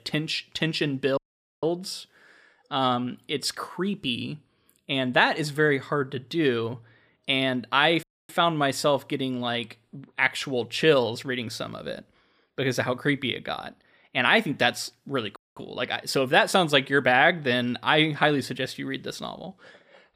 tench, tension builds um it's creepy and that is very hard to do. And I found myself getting like actual chills reading some of it because of how creepy it got. And I think that's really cool. Like, I, so if that sounds like your bag, then I highly suggest you read this novel.